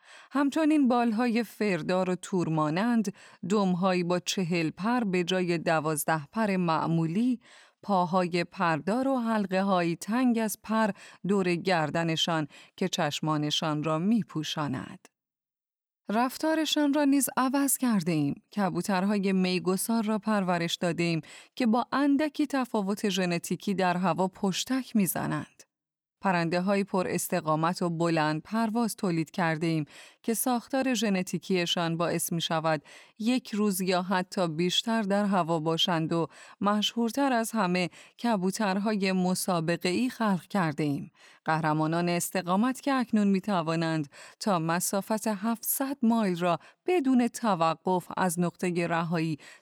همچنین بالهای فردار و تورمانند، دمهایی با چهل پر به جای دوازده پر معمولی، پاهای پردار و حلقه تنگ از پر دور گردنشان که چشمانشان را می پوشاند. رفتارشان را نیز عوض کرده ایم، کبوترهای میگسار را پرورش داده ایم که با اندکی تفاوت ژنتیکی در هوا پشتک می زند. پرنده های پر استقامت و بلند پرواز تولید کرده ایم که ساختار ژنتیکیشان باعث می شود یک روز یا حتی بیشتر در هوا باشند و مشهورتر از همه کبوترهای مسابقه ای خلق کرده ایم. قهرمانان استقامت که اکنون می توانند تا مسافت 700 مایل را بدون توقف از نقطه رهایی